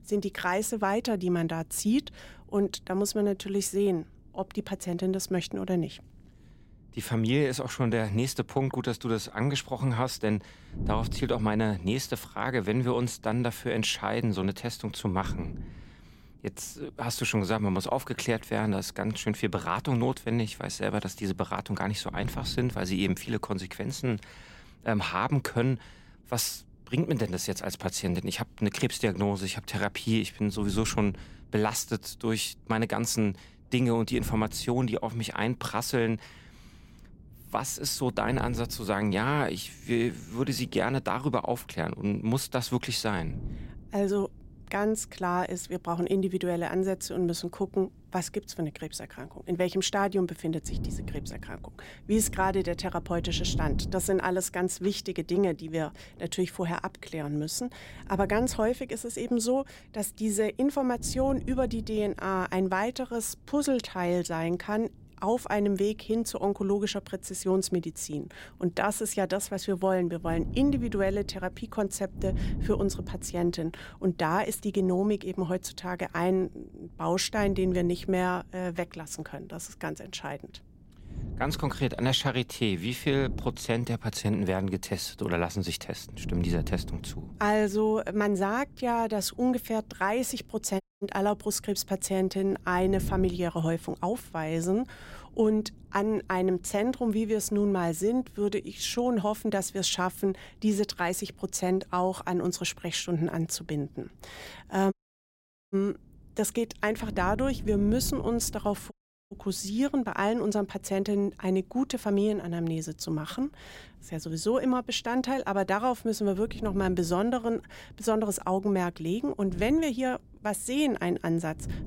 sind die Kreise weiter, die man da zieht. Und da muss man natürlich sehen, ob die Patientin das möchten oder nicht. Die Familie ist auch schon der nächste Punkt. Gut, dass du das angesprochen hast, denn darauf zielt auch meine nächste Frage. Wenn wir uns dann dafür entscheiden, so eine Testung zu machen, Jetzt hast du schon gesagt, man muss aufgeklärt werden. Da ist ganz schön viel Beratung notwendig. Ich weiß selber, dass diese Beratungen gar nicht so einfach sind, weil sie eben viele Konsequenzen ähm, haben können. Was bringt mir denn das jetzt als Patientin? Ich habe eine Krebsdiagnose, ich habe Therapie, ich bin sowieso schon belastet durch meine ganzen Dinge und die Informationen, die auf mich einprasseln. Was ist so dein Ansatz zu sagen, ja, ich würde Sie gerne darüber aufklären? Und muss das wirklich sein? Also, Ganz klar ist, wir brauchen individuelle Ansätze und müssen gucken, was gibt es für eine Krebserkrankung? In welchem Stadium befindet sich diese Krebserkrankung? Wie ist gerade der therapeutische Stand? Das sind alles ganz wichtige Dinge, die wir natürlich vorher abklären müssen. Aber ganz häufig ist es eben so, dass diese Information über die DNA ein weiteres Puzzleteil sein kann auf einem Weg hin zu onkologischer Präzisionsmedizin. Und das ist ja das, was wir wollen. Wir wollen individuelle Therapiekonzepte für unsere Patienten. Und da ist die Genomik eben heutzutage ein Baustein, den wir nicht mehr äh, weglassen können. Das ist ganz entscheidend. Ganz konkret an der Charité, wie viel Prozent der Patienten werden getestet oder lassen sich testen? Stimmen dieser Testung zu? Also, man sagt ja, dass ungefähr 30 Prozent aller Brustkrebspatientinnen eine familiäre Häufung aufweisen. Und an einem Zentrum, wie wir es nun mal sind, würde ich schon hoffen, dass wir es schaffen, diese 30 Prozent auch an unsere Sprechstunden anzubinden. Ähm das geht einfach dadurch, wir müssen uns darauf fokussieren, bei allen unseren Patientinnen eine gute Familienanamnese zu machen. Das ist ja sowieso immer Bestandteil, aber darauf müssen wir wirklich nochmal ein besonderes Augenmerk legen. Und wenn wir hier was sehen, einen Ansatz,